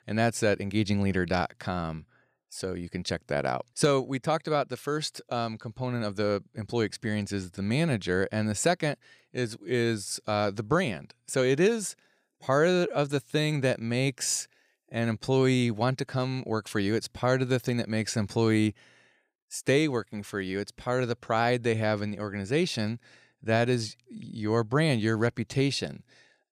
and that's at engagingleader.com, so you can check that out. So we talked about the first um, component of the employee experience is the manager, and the second is is uh, the brand. So it is part of the, of the thing that makes an employee want to come work for you. It's part of the thing that makes an employee stay working for you it's part of the pride they have in the organization that is your brand your reputation